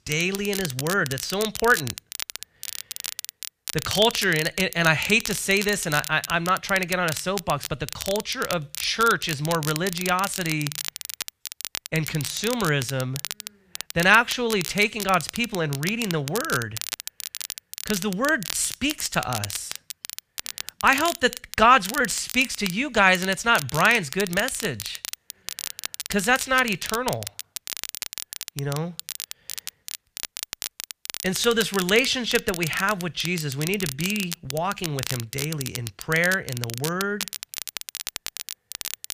daily in His Word, that's so important. The culture, and I hate to say this, and I'm not trying to get on a soapbox, but the culture of church is more religiosity and consumerism than actually taking God's people and reading the Word. Because the word speaks to us. I hope that God's word speaks to you guys and it's not Brian's good message. Because that's not eternal. You know? And so, this relationship that we have with Jesus, we need to be walking with him daily in prayer, in the word.